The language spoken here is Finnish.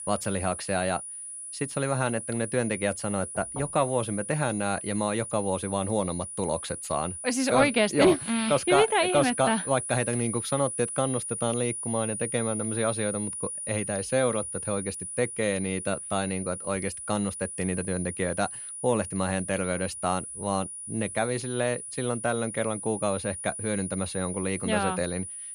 vatsalihaksia ja sitten se oli vähän, että kun ne työntekijät sanoivat, että joka vuosi me tehdään nämä, ja mä oon joka vuosi vaan huonommat tulokset saanut. Siis jo, oikeasti? Jo, mm. koska, Mitä koska vaikka heitä niin kuin sanottiin, että kannustetaan liikkumaan ja tekemään tämmöisiä asioita, mutta kun heitä ei seurata, että he oikeasti tekee niitä, tai niin kuin, että oikeasti kannustettiin niitä työntekijöitä huolehtimaan heidän terveydestään, vaan ne kävi silloin tällöin kerran kuukausi ehkä hyödyntämässä jonkun liikuntasetelin, Joo.